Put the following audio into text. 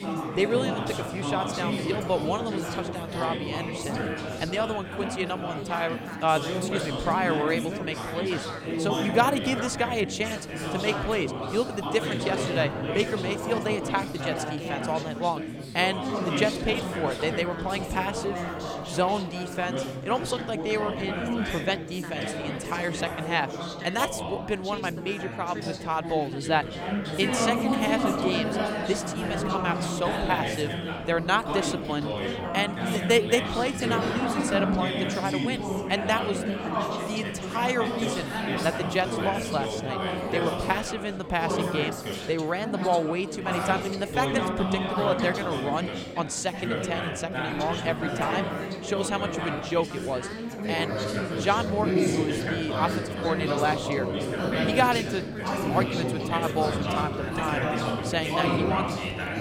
They really only took a few shots downfield, but one of them was a touchdown to Robbie Anderson, and the other one, Quincy and Number One tire, uh, excuse me, prior were able to make plays. So you got to give this guy a chance to make plays. You look at the difference yesterday. Baker Mayfield they attacked the Jets defense all night long, and the Jets paid for it. They they were playing passive zone defense. It almost looked like they were in prevent defense the entire second half, and that's been one of my major problems with Todd Bowles is that. In second halves of games, this team has come out so passive. They're not disciplined, and they they play to not lose instead of playing to try to win. And that was the entire reason that the Jets lost last night. They were passive in the passing game. They ran the ball way too many times. I mean, the fact that it's predictable that they're going to run on second and ten and second and long every time shows how much of a joke it was. And John Morton, who was the offensive coordinator last year, he got into Arguments with Todd Bowles from time to time, saying that he wanted to